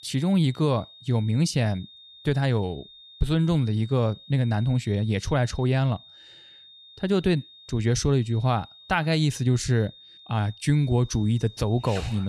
其中一个有明显对她有不尊重的一个那个男同学也出来抽烟了，他就对主角说了一句话，大概意思就是。啊，军国主义的走狗，你